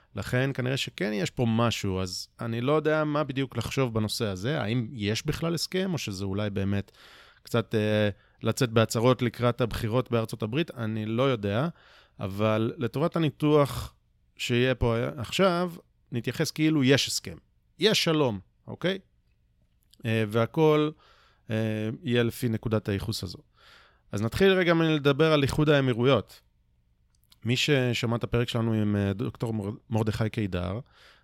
לכן כנראה שכן יש פה משהו, אז אני לא יודע מה בדיוק לחשוב בנושא הזה. האם יש בכלל הסכם, או שזה אולי באמת קצת אה, לצאת בהצהרות לקראת הבחירות בארצות הברית? אני לא יודע, אבל לטובת הניתוח שיהיה פה עכשיו, נתייחס כאילו יש הסכם. יש שלום, אוקיי? אה, והכול אה, יהיה לפי נקודת הייחוס הזו. אז נתחיל רגע מלדבר על איחוד האמירויות. מי ששמע את הפרק שלנו עם דוקטור מרדכי מור, קידר,